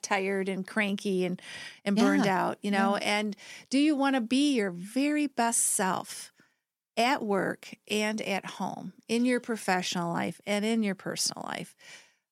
tired and cranky and, and yeah. burned out, you know? Yeah. And do you want to be your very best self at work and at home in your professional life and in your personal life?